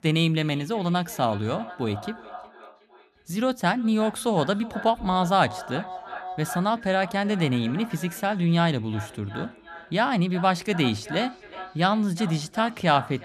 deneyimlemenize olanak sağlıyor bu ekip. Zero Ten, New York Soho'da bir pop-up mağaza açtı ve sanal perakende deneyimini fiziksel dünyayla buluşturdu. Yani bir başka deyişle yalnızca dijital